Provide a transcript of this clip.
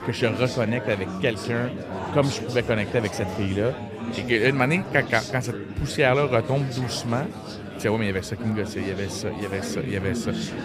que je reconnecte avec quelqu'un. Comme je pouvais connecter avec cette fille-là. Et qu'une une année, quand cette poussière-là retombe doucement, tu sais, ouais, mais il y avait ça qui me gossait, il y avait ça, il y avait ça, il y avait mm-hmm.